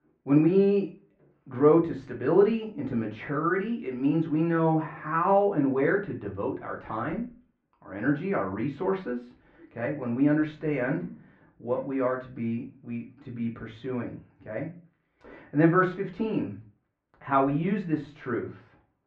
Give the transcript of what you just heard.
When we grow to stability into maturity, it means we know how and where to devote our time, our energy, our resources, okay, when we understand what we are to be we, to be pursuing, okay? And then verse 15: how we use this truth,